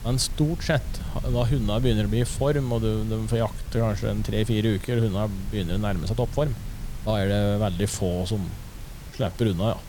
Men stort sett, da hundene begynner å bli i form, og de får jakte kanskje tre-fire uker, eller å nærme seg toppform, da er det veldig få som slipper unna. Ja.